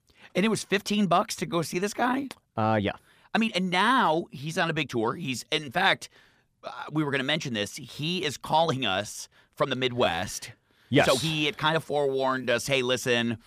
And it was 15 bucks to go see this guy? Uh, Yeah. I mean, and now he's on a big tour. He's In fact, uh, we were going to mention this he is calling us from the Midwest. Yes. So he had kind of forewarned us hey, listen